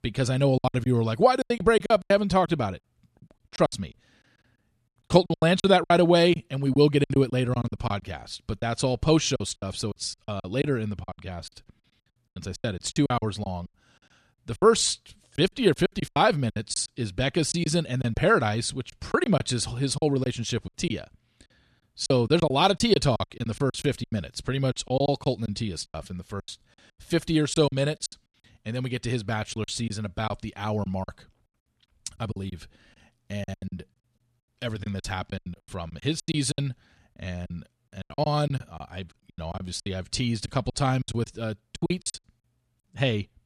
because I know a lot of you are like, why did they break up? They haven't talked about it. Trust me. Colton will answer that right away, and we will get into it later on in the podcast. But that's all post show stuff, so it's uh, later in the podcast. Since I said it's two hours long, the first 50 or 55 minutes is Becca's season and then Paradise, which pretty much is his whole relationship with Tia. So there's a lot of Tia talk in the first 50 minutes, pretty much all Colton and Tia stuff in the first 50 or so minutes. And then we get to his Bachelor season about the hour mark, I believe. And everything that's happened from his season and and on uh, I you know obviously I've teased a couple times with uh, tweets hey